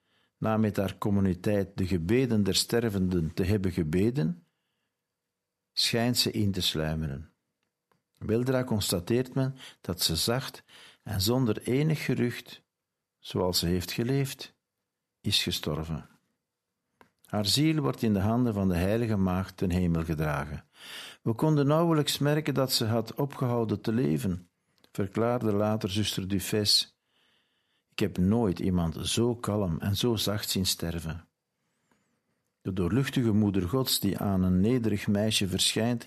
na met haar communiteit de gebeden der stervenden te hebben gebeden, schijnt ze in te sluimeren. Weldra constateert men dat ze zacht en zonder enig gerucht, zoals ze heeft geleefd, is gestorven. Haar ziel wordt in de handen van de heilige maagd ten hemel gedragen. We konden nauwelijks merken dat ze had opgehouden te leven, verklaarde later zuster Dufes. Ik heb nooit iemand zo kalm en zo zacht zien sterven. De doorluchtige moeder gods die aan een nederig meisje verschijnt,